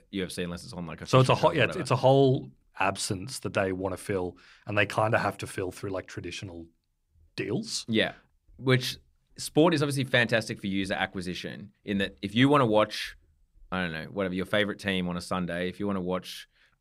UFC unless it's on like a So it's a show whole, yeah it's a whole absence that they want to fill and they kind of have to fill through like traditional deals. Yeah. Which sport is obviously fantastic for user acquisition in that if you want to watch I don't know whatever your favorite team on a Sunday if you want to watch